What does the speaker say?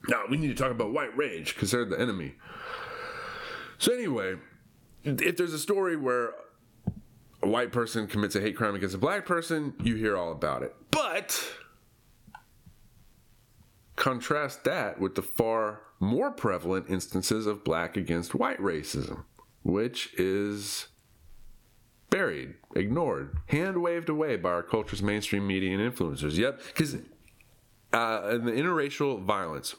No, we need to talk about white rage, because they're the enemy. So anyway, if there's a story where a white person commits a hate crime against a black person, you hear all about it. But contrast that with the far more prevalent instances of black against white racism which is buried ignored hand waved away by our culture's mainstream media and influencers yep cuz uh in the interracial violence